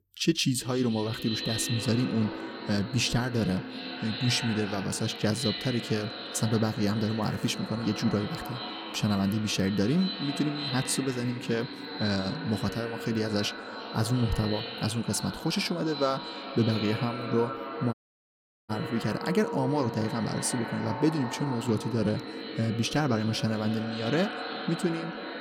چه چیزهایی رو ما وقتی روش دست میذاریم اون بیشتر داره گوش میده و واسه جذاب تره که اصلا به بقیه هم داره معرفیش میکنه یه جورایی وقتی شنونده بیشتری داریم میتونیم رو بزنیم که مخاطب ما خیلی ازش از اون محتوا از اون قسمت خوشش اومده و به بقیه همون رو معرفی کرده اگر آمار رو دقیقا بررسی بکنیم و بدونیم چه موضوعاتی داره بیشتر برای ما شنونده میاره میتونیم